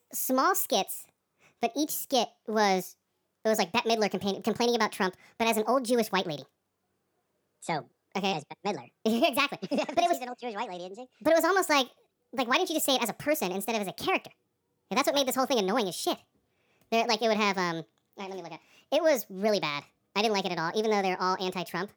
small skits, but each skit was it was like Bette Midler compa- complaining about Trump, but as an old Jewish white lady. So okay, as Bette Midler, exactly. but but she's it was an old Jewish white lady, is not she? But it was almost like. Like why didn't you just say it as a person instead of as a character? And that's what, what made this whole thing annoying as shit. There, like it would have. um All right, let me look at. It was really bad. I didn't like it at all. Even though they're all anti-Trump,